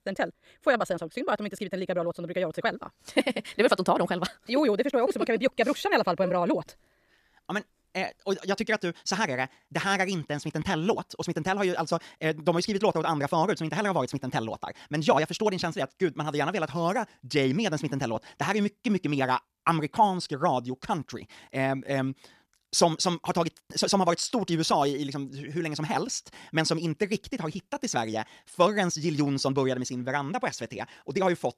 Tell. Får jag bara säga en sak? Synd bara att de inte skrivit en lika bra låt som de brukar göra åt sig själva. Det är väl för att de tar dem själva. Jo, jo, det förstår jag också. men då kan vi bjucka brorsan i alla fall på en bra låt. Ja, men eh, och Jag tycker att du... Så här är det. Det här är inte en och Smitten-tell har ju låt alltså, eh, De har ju skrivit låtar åt andra förut som inte heller har varit smittentelllåtar tell låtar Men ja, jag förstår din känsla. Man hade gärna velat höra Jay med en det här är tell låt mycket, mera amerikansk radio country eh, eh, som, som har tagit som har varit stort i USA i, i liksom hur länge som helst men som inte riktigt har hittat i Sverige förrän Gil Jonsson började med sin veranda på SVT och det har ju